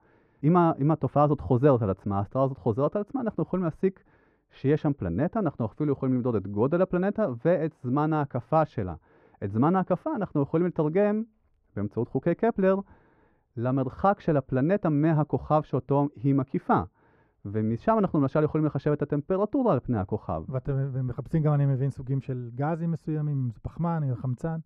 אם התופעה הזאת חוזרת על עצמה, האסטרה הזאת חוזרת על עצמה, אנחנו יכולים להסיק שיש שם פלנטה, אנחנו אפילו יכולים למדוד את גודל הפלנטה ואת זמן ההקפה שלה. את זמן ההקפה אנחנו יכולים לתרגם באמצעות חוקי קפלר למרחק של הפלנטה מהכוכב שאותו היא מקיפה. ומשם אנחנו למשל יכולים לחשב את הטמפרטורה על פני הכוכב. ואתם מחפשים גם, אני מבין, סוגים של גזים מסוימים, אם זה פחמן או חמצן.